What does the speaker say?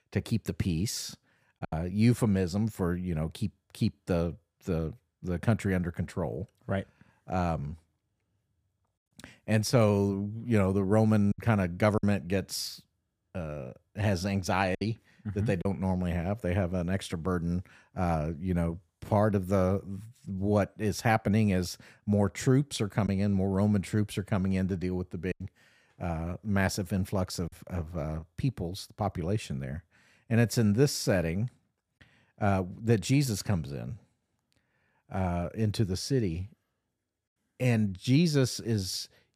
to keep the peace, uh, euphemism for you know keep keep the the the country under control, right? Um, and so you know the Roman kind of government gets uh, has anxiety mm-hmm. that they don't normally have. They have an extra burden, uh, you know. Part of the what is happening is more troops are coming in, more Roman troops are coming in to deal with the big, uh, massive influx of of uh, peoples, the population there, and it's in this setting uh, that Jesus comes in uh, into the city, and Jesus is